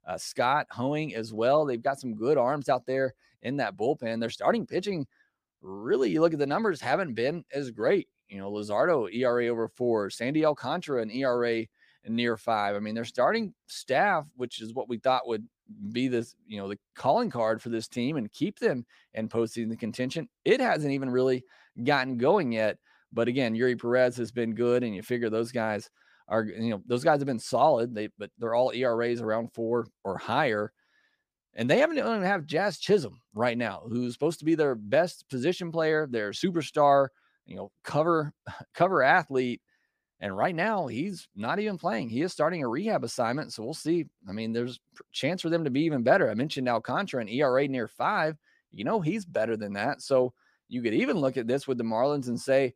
uh, Scott Hoeing as well. They've got some good arms out there in that bullpen. They're starting pitching really – you look at the numbers, haven't been as great. You know, Lizardo ERA over four, Sandy Contra, an ERA near five. I mean, they're starting staff, which is what we thought would – be this, you know, the calling card for this team and keep them in postseason contention. It hasn't even really gotten going yet, but again, Yuri Perez has been good, and you figure those guys are, you know, those guys have been solid. They but they're all ERAs around four or higher, and they haven't even have Jazz Chisholm right now, who's supposed to be their best position player, their superstar, you know, cover cover athlete. And right now, he's not even playing. He is starting a rehab assignment, so we'll see. I mean, there's a chance for them to be even better. I mentioned Alcantara and ERA near five. You know he's better than that. So you could even look at this with the Marlins and say